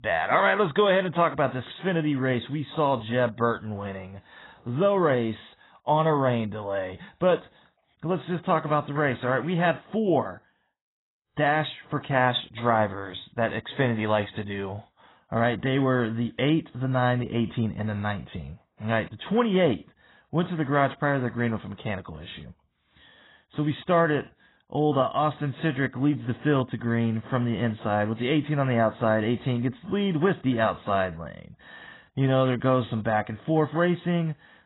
bad. All right, let's go ahead and talk about this Xfinity race. We saw Jeb Burton winning the race on a rain delay, but let's just talk about the race. All right, we had four dash for cash drivers that Xfinity likes to do. All right, they were the 8, the 9, the 18, and the 19. All right, the 28 went to the garage prior to the green with a mechanical issue. So we start it. Old uh, Austin Cedric leads the field to green from the inside with the 18 on the outside. 18 gets the lead with the outside lane. You know, there goes some back and forth racing.